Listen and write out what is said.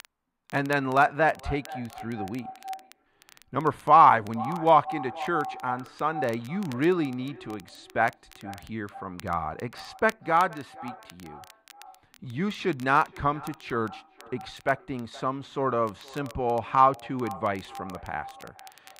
and then let that take you through the week. Number five, when you walk into church on Sunday, you really need to expect to hear from God. Expect God to speak to you. You should not come to church. Expecting some sort of simple how to advice from the pastor.